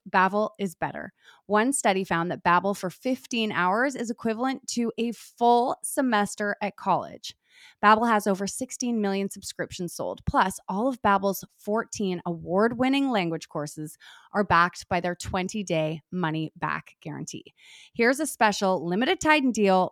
Babel is better. One study found that Babel for 15 hours is equivalent to a full semester at college babel has over 16 million subscriptions sold plus all of babel's 14 award-winning language courses are backed by their 20-day money-back guarantee. here's a special limited-time deal